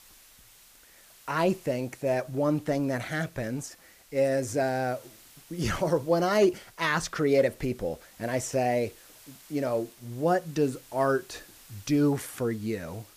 I think that one thing that happens is. Uh, you know, or when I ask creative people and I say, you know, what does art do for you?